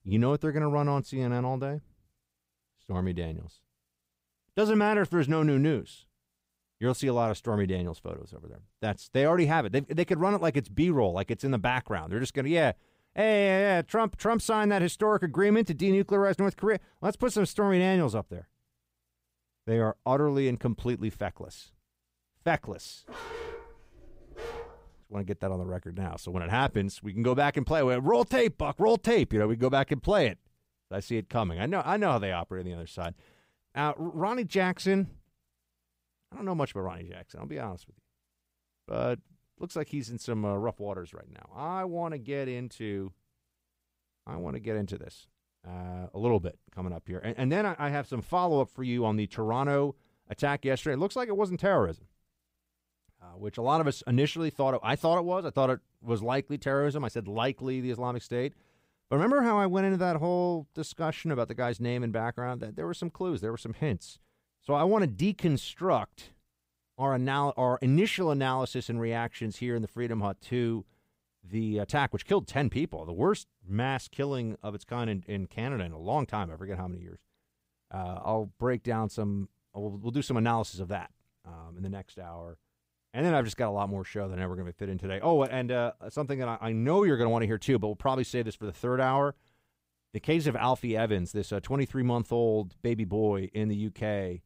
you know what they're going to run on CNN all day: Stormy Daniels. Doesn't matter if there's no new news. You'll see a lot of Stormy Daniels photos over there. That's they already have it. They, they could run it like it's B-roll, like it's in the background. They're just going to yeah. Hey, yeah, yeah. Trump Trump signed that historic agreement to denuclearize North Korea. Let's put some Stormy Daniels up there. They are utterly and completely feckless. Feckless. I just want to get that on the record now. So when it happens, we can go back and play it. Roll tape, Buck. Roll tape. You know, we can go back and play it. I see it coming. I know, I know how they operate on the other side. Ronnie Jackson. I don't know much about Ronnie Jackson. I'll be honest with you. But. Looks like he's in some uh, rough waters right now. I want to get into, I want to get into this uh, a little bit coming up here, and, and then I, I have some follow up for you on the Toronto attack yesterday. It looks like it wasn't terrorism, uh, which a lot of us initially thought. It, I thought it was. I thought it was likely terrorism. I said likely the Islamic State. But remember how I went into that whole discussion about the guy's name and background? That there were some clues. There were some hints. So I want to deconstruct. Our, anal- our initial analysis and reactions here in the Freedom Hut to the attack, which killed 10 people, the worst mass killing of its kind in, in Canada in a long time, I forget how many years. Uh, I'll break down some, uh, we'll, we'll do some analysis of that um, in the next hour. And then I've just got a lot more show than ever going to fit in today. Oh, and uh, something that I, I know you're going to want to hear too, but we'll probably save this for the third hour, the case of Alfie Evans, this uh, 23-month-old baby boy in the UK